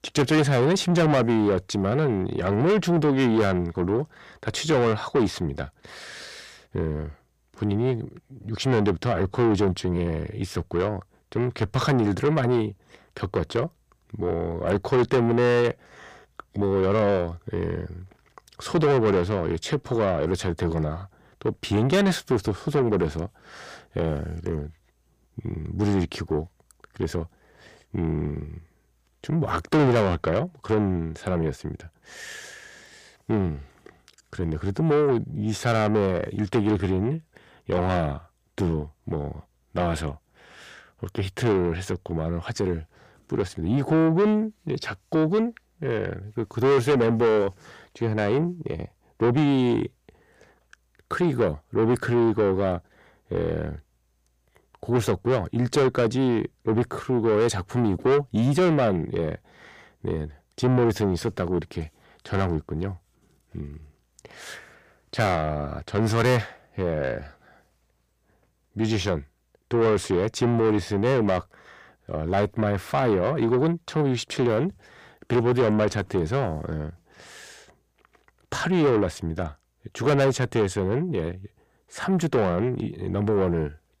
직접적인 사인은 심장마비였지만은 약물 중독에 의한 것으로 다 추정을 하고 있습니다. 예. 본인이 60년대부터 알코올 의존증에 있었고요. 좀 괴팍한 일들을 많이 겪었죠. 뭐 알코올 때문에 뭐 여러 예, 소동을 벌여서 체포가 여러 차례 되거나 또 비행기 안에서도 소송을 벌여서 무리를 예, 일으키고 그래서 음, 좀 악동이라고 할까요? 그런 사람이었습니다. 음, 그네데 그래도 뭐이 사람의 일대기를 그린. 영화도 뭐 나와서 그렇게 히트를 했었고 많은 화제를 뿌렸습니다. 이 곡은 작곡은 예, 그돌의 멤버 중에 하나인 예, 로비 크리거 로비 크리거가 예, 곡을 썼고요. 1절까지 로비 크리거의 작품이고 2절만 짐머리슨이 예, 예, 있었다고 이렇게 전하고 있군요. 음, 자 전설의 예, 뮤지션 도어스의 짐 모리슨의 음악 어, Light My Fire 이 곡은 1967년 빌보드 연말 차트에서 예, 8위에 올랐습니다 주간 아이 차트에서는 예, 3주 동안 이, 넘버 원을